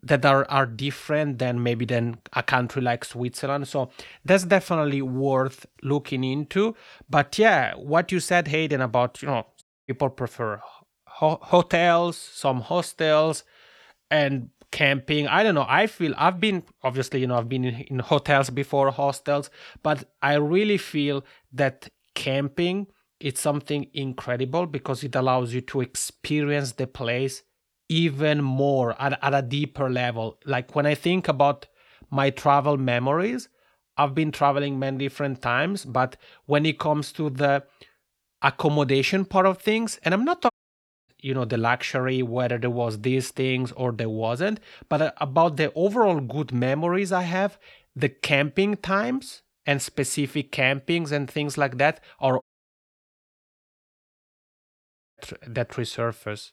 That are, are different than maybe than a country like Switzerland. So that's definitely worth looking into. But yeah, what you said, Hayden, about, you know, people prefer ho- hotels, some hostels and camping. I don't know. I feel I've been, obviously, you know, I've been in, in hotels before, hostels, but I really feel that camping is something incredible because it allows you to experience the place even more at, at a deeper level like when i think about my travel memories i've been traveling many different times but when it comes to the accommodation part of things and i'm not talking you know the luxury whether there was these things or there wasn't but about the overall good memories i have the camping times and specific campings and things like that are that that resurface